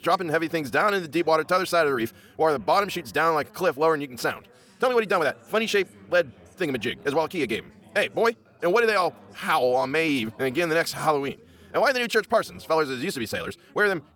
dropping heavy things down in the deep water t'other side of the reef, where the bottom shoots down like a cliff lower than you can sound. Tell me what he done with that funny shaped lead thingamajig as Walkeya gave him. Hey boy, and what do they all howl on May Eve and again the next Halloween? And why the new church parsons fellers as used to be sailors wear them